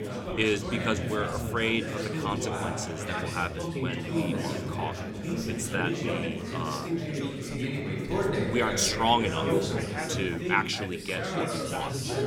is because we're afraid of the consequences that will happen when we are caught? It's that we, uh, we aren't strong enough to actually get what we want